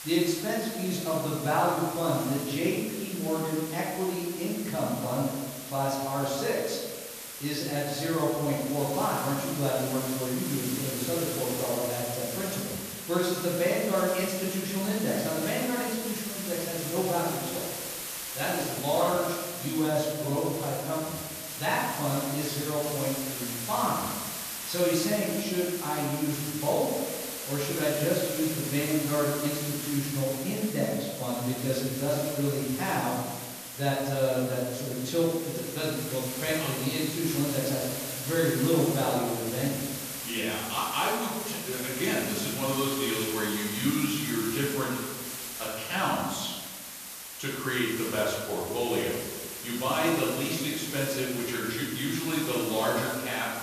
The expense fees of the value fund, the JP Morgan Equity Income Fund, class R6. Is at 0.45. Aren't you glad to work where you do instead of this other poor fellow at uh, principal versus the Vanguard Institutional Index? Now, the Vanguard Institutional Index has no value tilt. That is large right. US growth type companies. That fund is 0.35. So he's saying, should I use both or should I just use the Vanguard Institutional Index fund because it doesn't really have that uh, that sort of tilt it doesn't well, frankly, uh, the institutional index has very little value, if any. Yeah, I, I would t- again, this is one of those deals where you use your different accounts to create the best portfolio. You buy the least expensive, which are ju- usually the larger cap